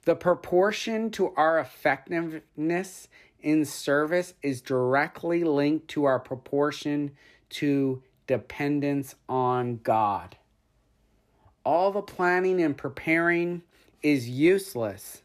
The proportion to our effectiveness in service is directly linked to our proportion to dependence on God. All the planning and preparing is useless